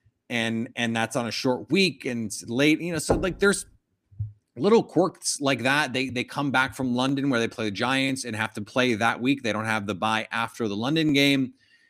and and that's on a short week and late. You know, so like there's little quirks like that they they come back from london where they play the giants and have to play that week they don't have the buy after the london game